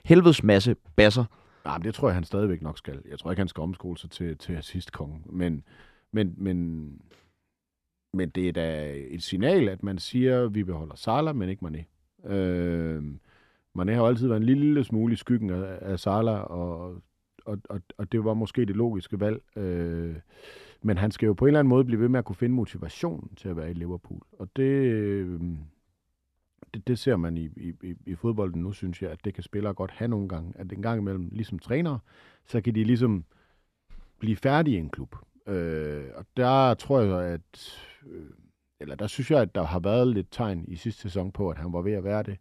helvedes masse basser. Nej, det tror jeg, han stadigvæk nok skal. Jeg tror ikke, han skal omskole sig til, til konge. Men, men, men, men, det er da et signal, at man siger, at vi beholder Salah, men ikke Mané. Mane øh, Man har jo altid været en lille smule i skyggen af, af Salah, og, og, og, og, det var måske det logiske valg. Øh, men han skal jo på en eller anden måde blive ved med at kunne finde motivation til at være i Liverpool. Og det... Øh, det, det ser man i, i, i fodbolden nu, synes jeg, at det kan spillere godt have nogle gange. At en gang imellem, ligesom trænere, så kan de ligesom blive færdige i en klub. Øh, og der tror jeg, at... Eller der synes jeg, at der har været lidt tegn i sidste sæson på, at han var ved at være det.